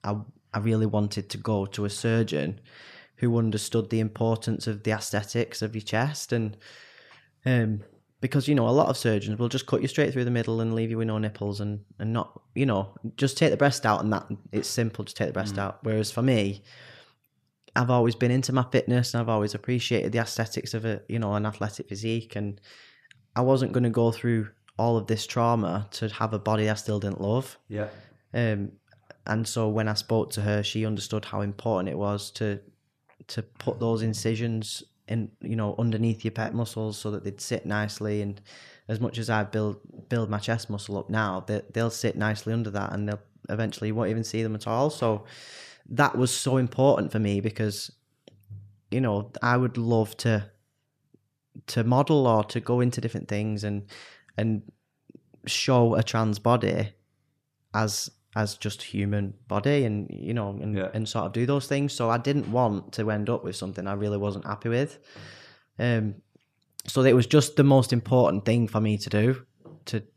I I really wanted to go to a surgeon who understood the importance of the aesthetics of your chest and um because you know a lot of surgeons will just cut you straight through the middle and leave you with no nipples and, and not you know just take the breast out and that it's simple to take the breast mm. out whereas for me i've always been into my fitness and i've always appreciated the aesthetics of a you know an athletic physique and i wasn't going to go through all of this trauma to have a body i still didn't love yeah um, and so when i spoke to her she understood how important it was to to put those incisions and you know, underneath your pet muscles, so that they'd sit nicely. And as much as I build build my chest muscle up now, they, they'll sit nicely under that, and they'll eventually won't even see them at all. So that was so important for me because, you know, I would love to to model or to go into different things and and show a trans body as. As just human body, and you know, and, yeah. and sort of do those things. So I didn't want to end up with something I really wasn't happy with. Um, so it was just the most important thing for me to do, to